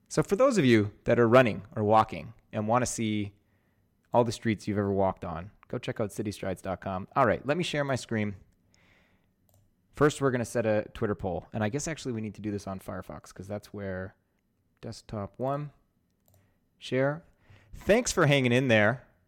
So, for those of you that are running or walking and want to see all the streets you've ever walked on, go check out citystrides.com. All right, let me share my screen. First, we're going to set a Twitter poll. And I guess actually we need to do this on Firefox because that's where. Desktop one, share. Thanks for hanging in there,